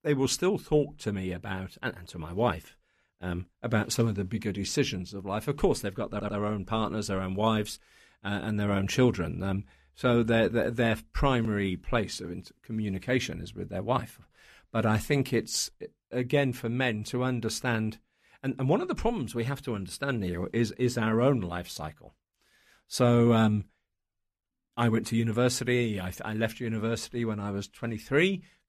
they will still talk to me about and to my wife um, about some of the bigger decisions of life of course they've got their own partners their own wives uh, and their own children um, so their their primary place of inter- communication is with their wife but i think it's again for men to understand and, and one of the problems we have to understand here is is our own life cycle so um, I went to university. I, I left university when I was twenty-three.